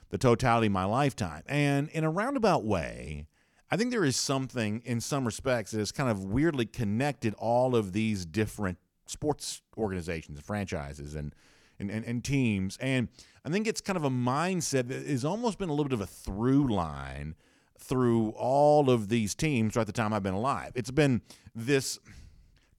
the totality of my lifetime, and in a roundabout way. I think there is something in some respects that has kind of weirdly connected all of these different sports organizations franchises and franchises and, and teams. And I think it's kind of a mindset that has almost been a little bit of a through line through all of these teams throughout the time I've been alive. It's been this